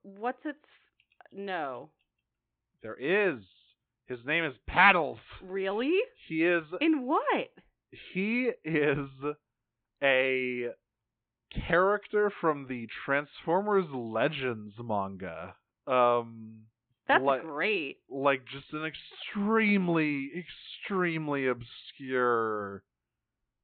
what's its f- no there is his name is paddles really he is in what he is a character from the transformers legends manga um that's like, great. Like just an extremely, extremely obscure